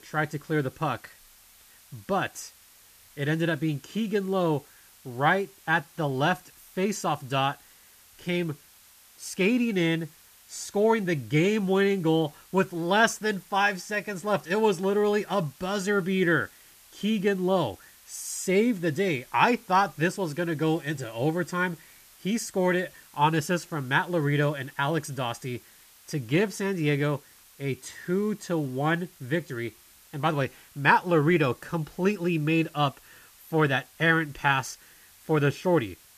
tried to clear the puck but it ended up being keegan lowe right at the left faceoff dot came skating in Scoring the game-winning goal with less than five seconds left. It was literally a buzzer beater. Keegan Lowe saved the day. I thought this was gonna go into overtime. He scored it on assist from Matt Larito and Alex Dosti to give San Diego a 2-1 to victory. And by the way, Matt Larito completely made up for that errant pass for the shorty.